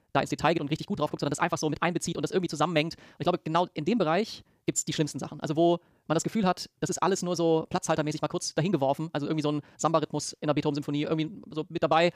da ins Detail geht und richtig gut drauf guckt, sondern das einfach so mit einbezieht und das irgendwie zusammenmengt. Und ich glaube, genau in dem Bereich gibt es die schlimmsten Sachen. Also wo man das Gefühl hat, das ist alles nur so platzhaltermäßig mal kurz dahingeworfen. Also irgendwie so ein Samba-Rhythmus in der Beethoven-Symphonie, irgendwie so mit dabei.